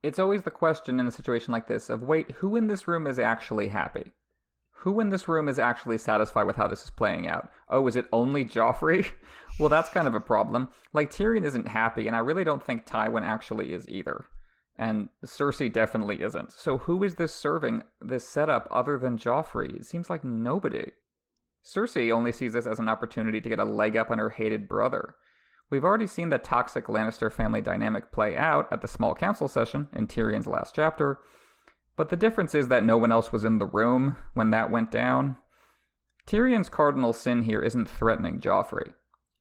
it's always the question in a situation like this of wait who in this room is actually happy who in this room is actually satisfied with how this is playing out oh is it only joffrey well that's kind of a problem like tyrion isn't happy and i really don't think tywin actually is either and cersei definitely isn't so who is this serving this setup other than joffrey it seems like nobody Cersei only sees this as an opportunity to get a leg up on her hated brother. We've already seen the toxic Lannister family dynamic play out at the small council session in Tyrion's last chapter, but the difference is that no one else was in the room when that went down. Tyrion's cardinal sin here isn't threatening Joffrey,